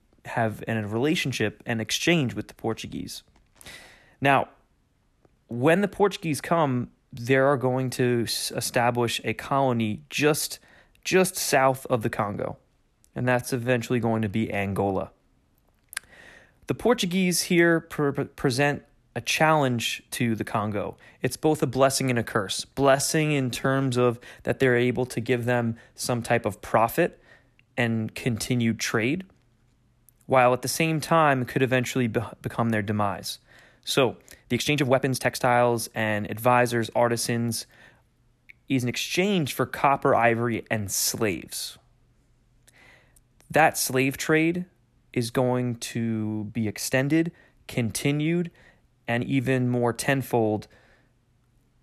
have a relationship and exchange with the Portuguese. Now, when the Portuguese come, they are going to establish a colony just just south of the Congo, and that's eventually going to be Angola. The Portuguese here pre- present a challenge to the Congo. It's both a blessing and a curse. Blessing in terms of that they're able to give them some type of profit and continued trade, while at the same time, it could eventually be- become their demise. So, the exchange of weapons textiles and advisors artisans is an exchange for copper ivory and slaves that slave trade is going to be extended continued and even more tenfold